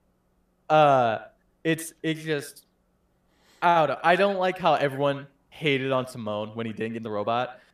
uh, it's it's just I do I don't like how everyone hated on Simone when he didn't get the robot